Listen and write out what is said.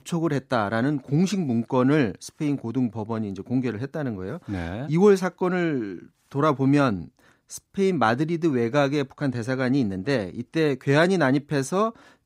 했다라는 공식 문건을 스페인 고등 법원이 이제 공개를 했다는 거예요. 네. 2월 사건을 돌아보면 스페인 마드리드 외곽에 북한 대사관이 있는데 이때 괴한이 난입해서.